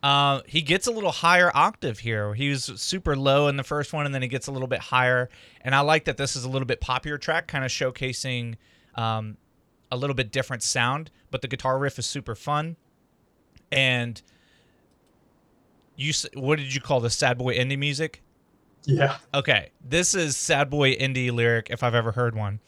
it. He gets a little higher octave here. He was super low in the first one and then he gets a little bit higher and I like that this is a little bit popular track, kind of showcasing. Um, a little bit different sound but the guitar riff is super fun and you what did you call the sad boy indie music? Yeah. Okay. This is sad boy indie lyric if I've ever heard one.